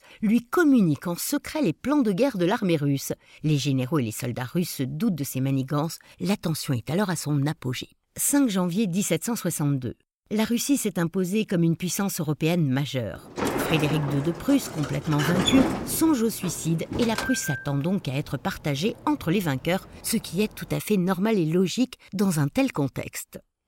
lui communique en secret les plans de guerre de l'armée russe. Les généraux et les soldats russes se doutent de ces manigances, l'attention est alors à son apogée. 5 janvier 1762. La Russie s'est imposée comme une puissance européenne majeure. Frédéric II de Prusse, complètement vaincu, songe au suicide et la Prusse s'attend donc à être partagée entre les vainqueurs, ce qui est tout à fait normal et logique dans un tel contexte.